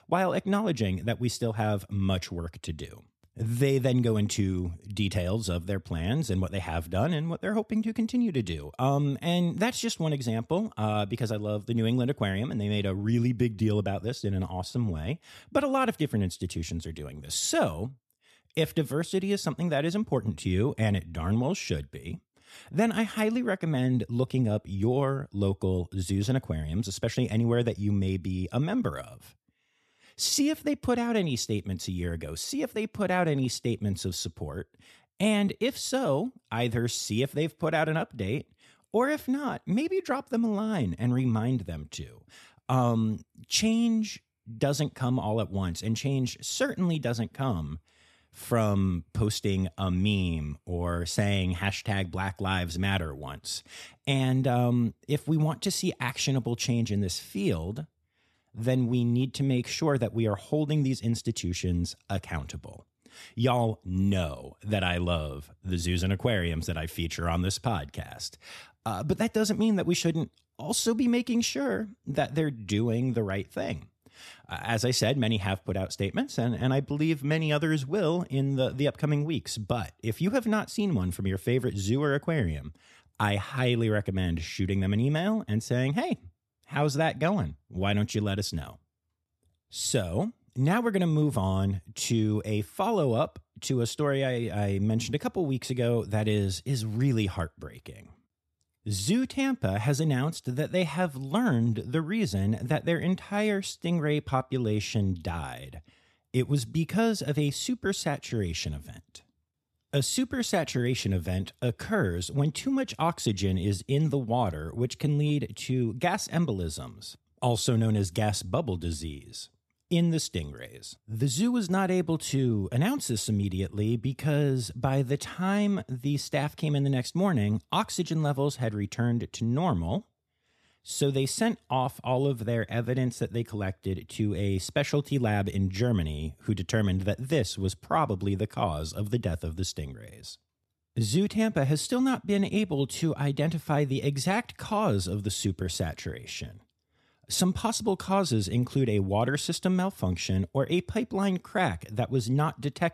while acknowledging that we still have much work to do. They then go into details of their plans and what they have done and what they're hoping to continue to do. Um, and that's just one example uh, because I love the New England Aquarium and they made a really big deal about this in an awesome way. But a lot of different institutions are doing this. So if diversity is something that is important to you and it darn well should be, then I highly recommend looking up your local zoos and aquariums, especially anywhere that you may be a member of. See if they put out any statements a year ago. See if they put out any statements of support. And if so, either see if they've put out an update or if not, maybe drop them a line and remind them to. Um, change doesn't come all at once. And change certainly doesn't come from posting a meme or saying hashtag Black Lives Matter once. And um, if we want to see actionable change in this field, then we need to make sure that we are holding these institutions accountable. Y'all know that I love the zoos and aquariums that I feature on this podcast, uh, but that doesn't mean that we shouldn't also be making sure that they're doing the right thing. Uh, as I said, many have put out statements, and, and I believe many others will in the, the upcoming weeks. But if you have not seen one from your favorite zoo or aquarium, I highly recommend shooting them an email and saying, hey, How's that going? Why don't you let us know? So now we're going to move on to a follow-up to a story I, I mentioned a couple weeks ago that is is really heartbreaking. Zoo Tampa has announced that they have learned the reason that their entire Stingray population died. It was because of a supersaturation event. A supersaturation event occurs when too much oxygen is in the water, which can lead to gas embolisms, also known as gas bubble disease, in the stingrays. The zoo was not able to announce this immediately because by the time the staff came in the next morning, oxygen levels had returned to normal. So, they sent off all of their evidence that they collected to a specialty lab in Germany, who determined that this was probably the cause of the death of the stingrays. Zoo Tampa has still not been able to identify the exact cause of the supersaturation. Some possible causes include a water system malfunction or a pipeline crack that was not